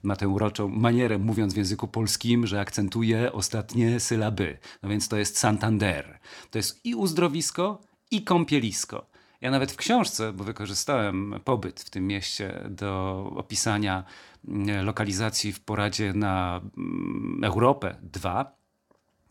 ma tę uroczą manierę mówiąc w języku polskim, że akcentuje ostatnie sylaby. No więc to jest Santander. To jest i uzdrowisko, i kąpielisko. Ja nawet w książce, bo wykorzystałem pobyt w tym mieście do opisania lokalizacji w poradzie na Europę 2,